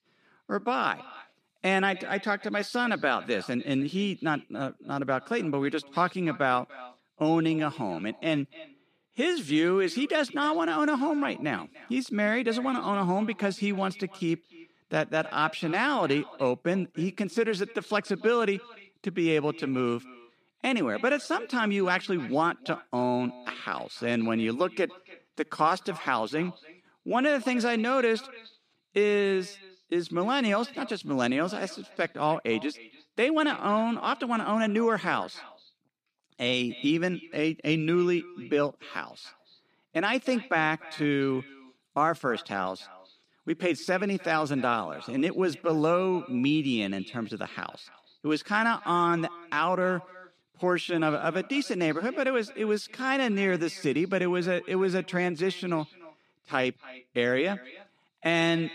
or buy? And I I talked to my son about this, and and he not uh, not about Clayton, but we we're just talking about owning a home and, and his view is he does not want to own a home right now he's married doesn't want to own a home because he wants to keep that that optionality open he considers it the flexibility to be able to move anywhere but at some time you actually want to own a house and when you look at the cost of housing one of the things i noticed is is millennials not just millennials i suspect all ages they want to own often want to own a newer house a even a, a newly built house and i think back to our first house we paid $70000 and it was below median in terms of the house it was kind of on the outer portion of, of a decent neighborhood but it was it was kind of near the city but it was a it was a transitional type area and